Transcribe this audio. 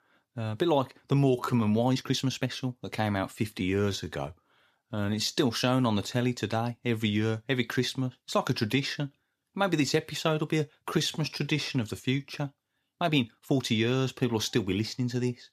Uh, a bit like the Morecambe and Wise Christmas special that came out 50 years ago. And it's still shown on the telly today, every year, every Christmas. It's like a tradition. Maybe this episode will be a Christmas tradition of the future. Maybe in 40 years, people will still be listening to this